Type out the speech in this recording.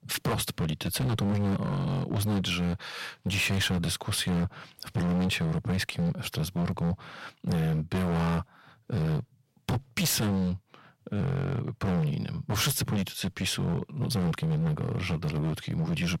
wprost politycy, no to można uznać, że dzisiejsza dyskusja w Parlamencie Europejskim w Strasburgu była popisem, Prounijnym, bo wszyscy politycy PiSu, no z wyjątkiem jednego, Ryszarda Legutki, mówili, że